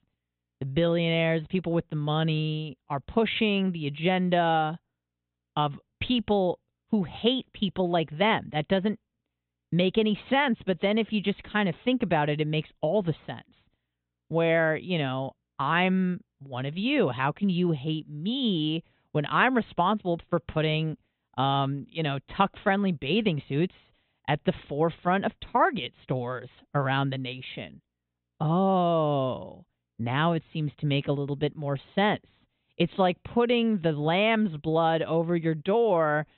the billionaires, people with the money are pushing the agenda of people who hate people like them. That doesn't make any sense. But then if you just kind of think about it, it makes all the sense where, you know, I'm one of you. How can you hate me when I'm responsible for putting um, you know, tuck-friendly bathing suits at the forefront of Target stores around the nation? Oh, now it seems to make a little bit more sense. It's like putting the lamb's blood over your door